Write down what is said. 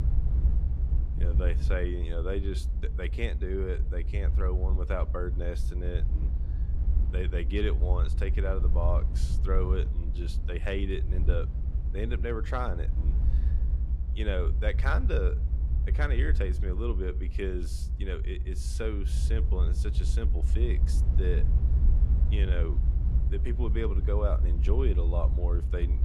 you know they say you know they just they can't do it they can't throw one without bird nesting it and they they get it once take it out of the box, throw it, and just they hate it and end up they end up never trying it and you know that kind of it kind of irritates me a little bit because, you know, it, it's so simple and it's such a simple fix that, you know, that people would be able to go out and enjoy it a lot more if they,